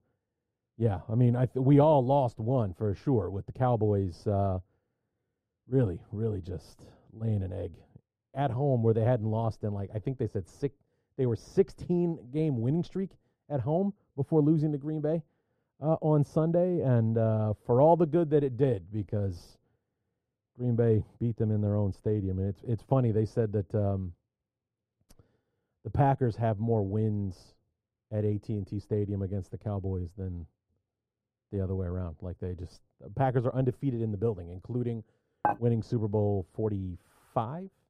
uh, yeah, I mean, I th- we all lost one for sure with the Cowboys. Uh, Really, really, just laying an egg at home where they hadn't lost in like I think they said six. They were sixteen game winning streak at home before losing to Green Bay uh, on Sunday. And uh, for all the good that it did, because Green Bay beat them in their own stadium, and it's it's funny they said that um, the Packers have more wins at AT and T Stadium against the Cowboys than the other way around. Like they just the Packers are undefeated in the building, including. Winning Super Bowl forty